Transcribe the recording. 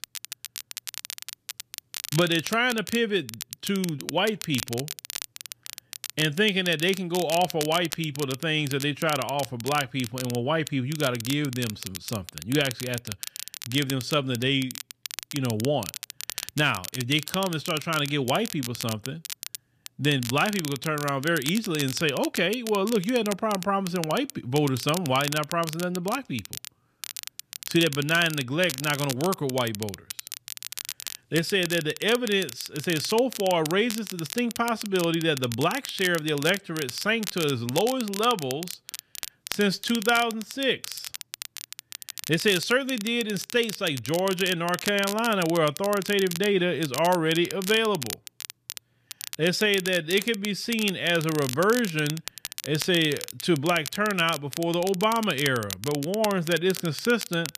But they're trying to pivot to white people. And thinking that they can go offer white people the things that they try to offer black people, and with white people, you got to give them some something. You actually have to give them something that they, you know, want. Now, if they come and start trying to get white people something, then black people could turn around very easily and say, "Okay, well, look, you had no problem promising white voters something. Why you not promising them to black people? See that benign neglect not going to work with white voters." They said that the evidence, it says so far, raises the distinct possibility that the black share of the electorate sank to its lowest levels since 2006. They say it certainly did in states like Georgia and North Carolina, where authoritative data is already available. They say that it could be seen as a reversion, they say, to black turnout before the Obama era, but warns that it's consistent.